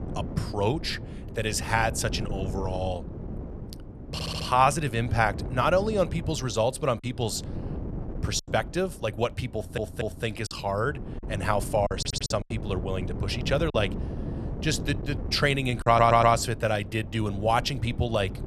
approach that has had such an overall positive impact not only on people's results but on people's perspective, like what people think is hard and how far some people are willing to push each other. Like just the the training in CrossFit that I did do and watching people like